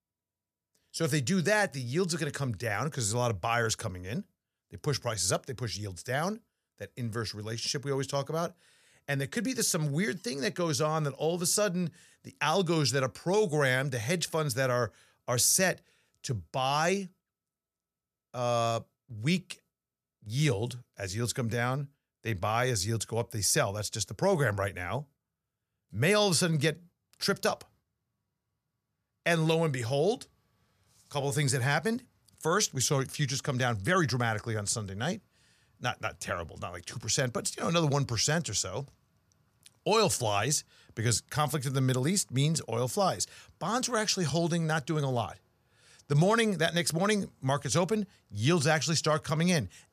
so if they do that the yields are going to come down because there's a lot of buyers coming in they push prices up they push yields down that inverse relationship we always talk about and there could be this, some weird thing that goes on that all of a sudden the algos that are programmed the hedge funds that are, are set to buy uh, weak Yield as yields come down, they buy, as yields go up, they sell. That's just the program right now. May all of a sudden get tripped up. And lo and behold, a couple of things that happened. First, we saw futures come down very dramatically on Sunday night not, not terrible, not like 2%, but you know, another 1% or so. Oil flies because conflict in the Middle East means oil flies. Bonds were actually holding, not doing a lot. The morning, that next morning, markets open, yields actually start coming in,